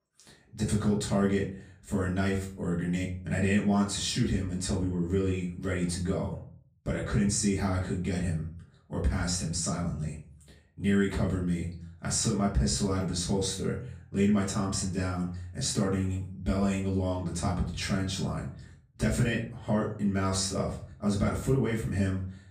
Difficult target for a knife or a grenade, and I didn't want to shoot him until we were really ready to go. But I couldn't see how I could get him or pass him silently. Neary covered me. I slipped my pistol out of his holster, laid my Thompson down, and started bellying along the top of the trench line. Definite heart and mouth stuff. I was about a foot away from him